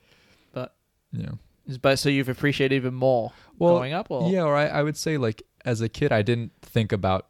But. Yeah. You know. But so you've appreciated even more well, growing up, or? yeah, or I, I would say, like, as a kid, I didn't think about